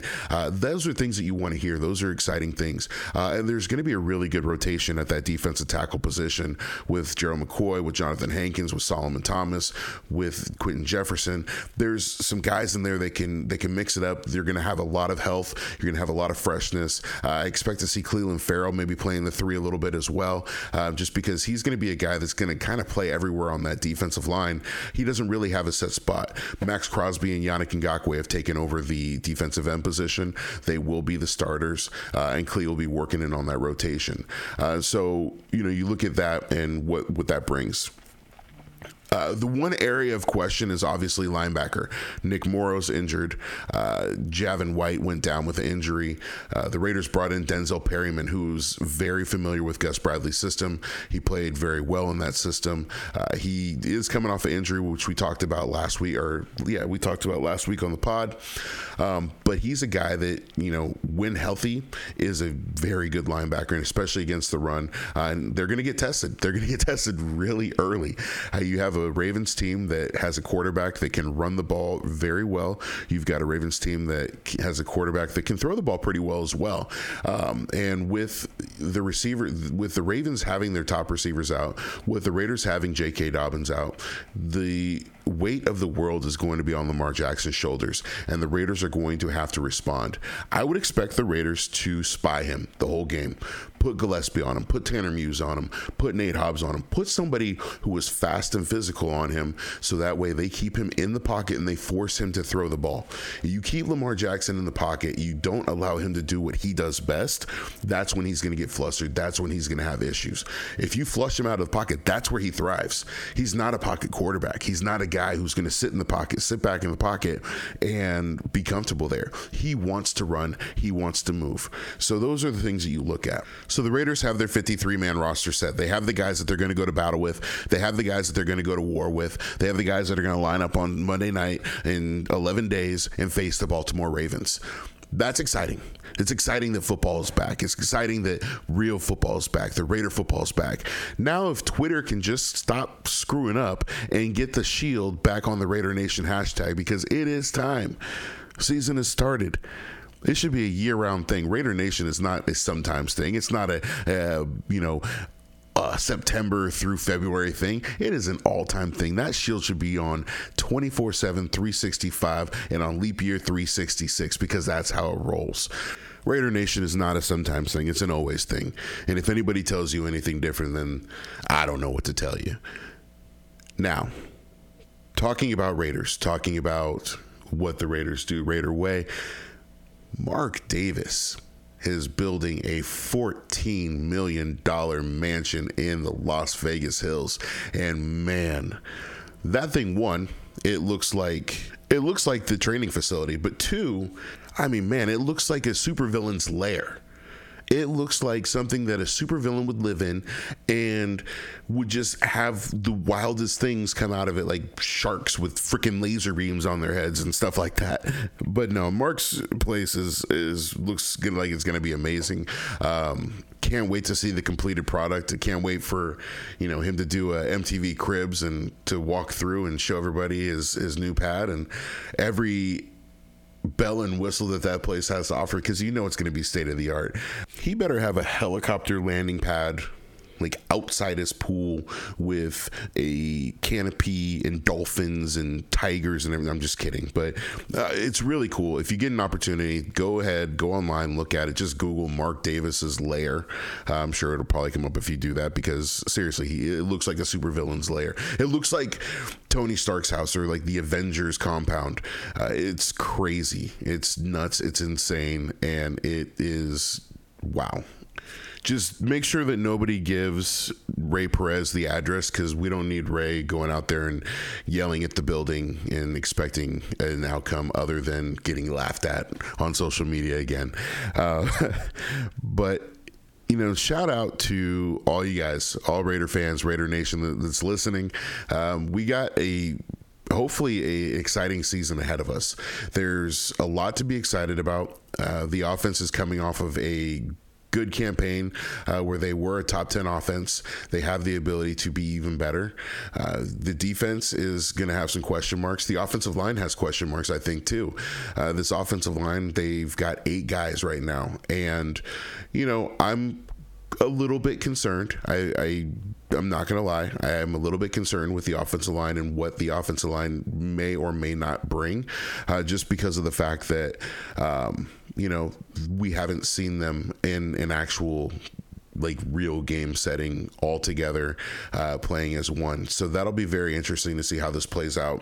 Uh, those are things that you want to hear. Those are exciting things. Uh, and there's going to be a really good rotation at that defensive tackle position with Gerald McCoy, with Jonathan Hankins, with Solomon Thomas. With Quentin Jefferson. There's some guys in there that can they can mix it up. They're going to have a lot of health. You're going to have a lot of freshness. Uh, I expect to see Cleveland Farrell maybe playing the three a little bit as well, uh, just because he's going to be a guy that's going to kind of play everywhere on that defensive line. He doesn't really have a set spot. Max Crosby and Yannick Ngakwe have taken over the defensive end position. They will be the starters, uh, and Clee will be working in on that rotation. Uh, so, you know, you look at that and what, what that brings. Uh, the one area of question is obviously linebacker nick morrow's injured uh, Javin white went down with an injury uh, the raiders brought in denzel perryman who's very familiar with gus bradley's system he played very well in that system uh, he is coming off an injury which we talked about last week or yeah we talked about last week on the pod um, but he's a guy that you know, when healthy, is a very good linebacker, and especially against the run. Uh, and they're going to get tested. They're going to get tested really early. Uh, you have a Ravens team that has a quarterback that can run the ball very well. You've got a Ravens team that has a quarterback that can throw the ball pretty well as well. Um, and with the receiver, with the Ravens having their top receivers out, with the Raiders having J.K. Dobbins out, the weight of the world is going to be on lamar jackson's shoulders and the raiders are going to have to respond i would expect the raiders to spy him the whole game put gillespie on him put tanner muse on him put nate hobbs on him put somebody who is fast and physical on him so that way they keep him in the pocket and they force him to throw the ball you keep lamar jackson in the pocket you don't allow him to do what he does best that's when he's going to get flustered. That's when he's going to have issues. If you flush him out of the pocket, that's where he thrives. He's not a pocket quarterback. He's not a guy who's going to sit in the pocket, sit back in the pocket, and be comfortable there. He wants to run, he wants to move. So, those are the things that you look at. So, the Raiders have their 53 man roster set. They have the guys that they're going to go to battle with, they have the guys that they're going to go to war with, they have the guys that are going to line up on Monday night in 11 days and face the Baltimore Ravens. That's exciting. It's exciting that football is back. It's exciting that real football is back. The Raider football is back. Now if Twitter can just stop screwing up and get the shield back on the Raider Nation hashtag because it is time. Season has started. It should be a year-round thing. Raider Nation is not a sometimes thing. It's not a, a you know, a September through February thing. It is an all-time thing. That shield should be on 24/7 365 and on leap year 366 because that's how it rolls. Raider Nation is not a sometimes thing, it's an always thing. And if anybody tells you anything different, then I don't know what to tell you. Now, talking about Raiders, talking about what the Raiders do, Raider way, Mark Davis is building a fourteen million dollar mansion in the Las Vegas Hills. And man, that thing, one, it looks like it looks like the training facility, but two I mean, man, it looks like a supervillain's lair. It looks like something that a supervillain would live in, and would just have the wildest things come out of it, like sharks with freaking laser beams on their heads and stuff like that. But no, Mark's place is is looks good, like it's gonna be amazing. Um, can't wait to see the completed product. I can't wait for you know him to do a MTV Cribs and to walk through and show everybody his his new pad and every bell and whistle that that place has to offer cuz you know it's going to be state of the art. He better have a helicopter landing pad like outside his pool with a canopy and dolphins and tigers and everything. I'm just kidding. But uh, it's really cool. If you get an opportunity, go ahead, go online, look at it. Just Google Mark Davis's lair. I'm sure it'll probably come up if you do that because seriously, he, it looks like a supervillain's lair. It looks like Tony Stark's house, or like the Avengers compound. Uh, it's crazy. It's nuts. It's insane. And it is wow. Just make sure that nobody gives Ray Perez the address because we don't need Ray going out there and yelling at the building and expecting an outcome other than getting laughed at on social media again. Uh, but. You know, shout out to all you guys, all Raider fans, Raider Nation that's listening. Um, we got a hopefully a exciting season ahead of us. There's a lot to be excited about. Uh, the offense is coming off of a good campaign uh, where they were a top ten offense. They have the ability to be even better. Uh, the defense is going to have some question marks. The offensive line has question marks, I think too. Uh, this offensive line, they've got eight guys right now, and you know, I'm a little bit concerned. I I am not going to lie. I am a little bit concerned with the offensive line and what the offensive line may or may not bring uh, just because of the fact that um you know, we haven't seen them in an actual like real game setting altogether uh playing as one. So that'll be very interesting to see how this plays out.